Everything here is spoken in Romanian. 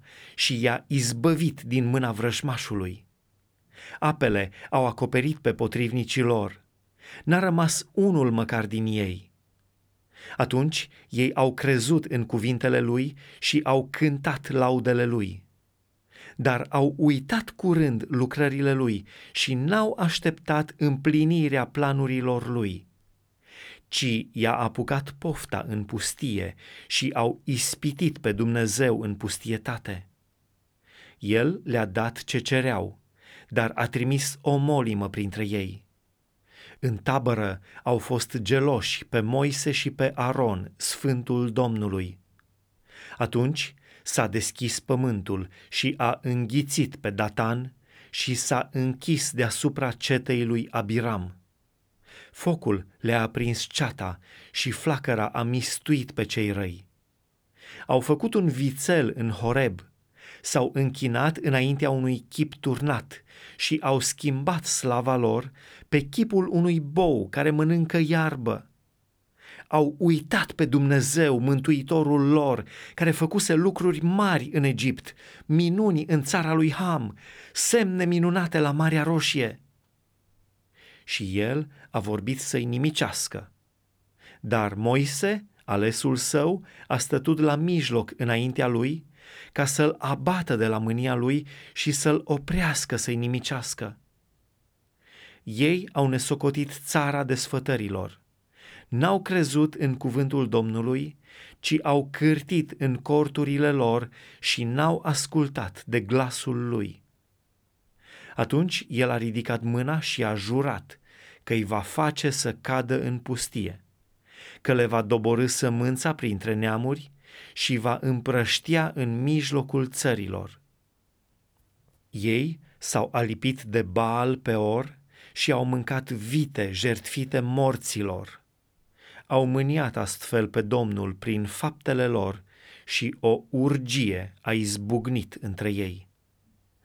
și i-a izbăvit din mâna vrăjmașului. Apele au acoperit pe potrivnicii lor. N-a rămas unul măcar din ei. Atunci ei au crezut în cuvintele lui și au cântat laudele lui. Dar au uitat curând lucrările lui și n-au așteptat împlinirea planurilor lui ci i-a apucat pofta în pustie și au ispitit pe Dumnezeu în pustietate. El le-a dat ce cereau, dar a trimis o molimă printre ei. În tabără au fost geloși pe Moise și pe Aron, sfântul Domnului. Atunci s-a deschis pământul și a înghițit pe Datan și s-a închis deasupra cetei lui Abiram. Focul le-a aprins ceata și flacăra a mistuit pe cei răi. Au făcut un vițel în Horeb, s-au închinat înaintea unui chip turnat și au schimbat slava lor pe chipul unui bou care mănâncă iarbă. Au uitat pe Dumnezeu, mântuitorul lor, care făcuse lucruri mari în Egipt, minuni în țara lui Ham, semne minunate la Marea Roșie și el a vorbit să-i nimicească. Dar Moise, alesul său, a stătut la mijloc înaintea lui ca să-l abată de la mânia lui și să-l oprească să-i nimicească. Ei au nesocotit țara desfătărilor. N-au crezut în cuvântul Domnului, ci au cârtit în corturile lor și n-au ascultat de glasul lui. Atunci el a ridicat mâna și a jurat că îi va face să cadă în pustie, că le va doborâ sămânța printre neamuri și va împrăștia în mijlocul țărilor. Ei s-au alipit de bal pe or și au mâncat vite jertfite morților. Au mâniat astfel pe Domnul prin faptele lor și o urgie a izbucnit între ei.